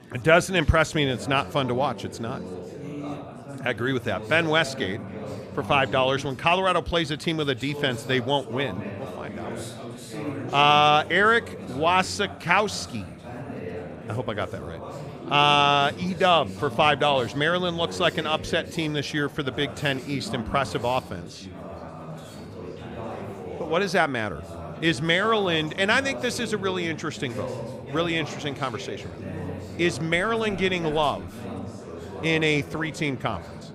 it doesn't impress me, and it's not fun to watch. It's not. I agree with that. Ben Westgate for five dollars. When Colorado plays a team with a defense, they won't win. We'll find out. Uh, Eric Wasikowski. I hope I got that right. Uh, e Dub for $5. Maryland looks like an upset team this year for the Big Ten East. Impressive offense. But what does that matter? Is Maryland, and I think this is a really interesting vote, really interesting conversation, rather. Is Maryland getting love in a three team conference?